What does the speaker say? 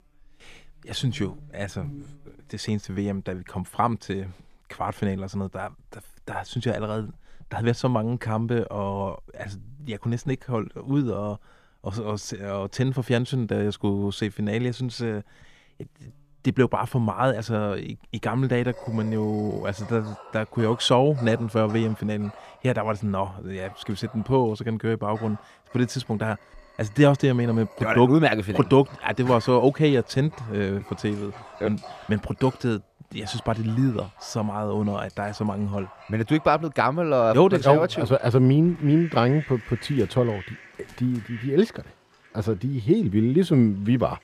Jeg synes jo, altså, det seneste VM, da vi kom frem til kvartfinaler og sådan noget, der, der, der, synes jeg allerede, der havde været så mange kampe, og altså, jeg kunne næsten ikke holde ud og, og, og, og tænde for fjernsynet, da jeg skulle se finalen. Jeg synes, at det blev bare for meget. Altså, i, i gamle dage, der kunne man jo, altså, der, der, kunne jeg jo ikke sove natten før VM-finalen. Her, der var det sådan, nå, ja, skal vi sætte den på, og så kan den køre i baggrunden. Så på det tidspunkt, der, Altså, det det også det jeg mener med produktmærkefil. Produkt, var det, udmærke, produkt, det. produkt ja, det var så okay at tænde øh, for tv'et. Ja. Men, men produktet, jeg synes bare det lider så meget under at der er så mange hold. Men er du ikke bare blevet gammel, gammel. og Ja, altså altså mine mine drenge på, på 10 og 12 år, de, de de de elsker det. Altså de er helt vilde, ligesom vi var.